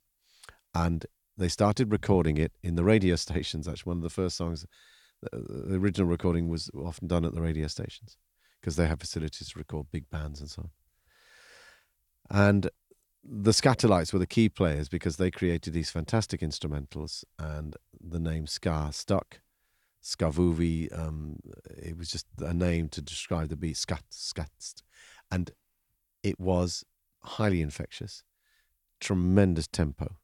and they started recording it in the radio stations. That's one of the first songs, the original recording was often done at the radio stations because they have facilities to record big bands and so on, and. The Scatterlights were the key players because they created these fantastic instrumentals, and the name Ska stuck. Ska vuvi, um, it was just a name to describe the beat, Scat, Scat. And it was highly infectious, tremendous tempo,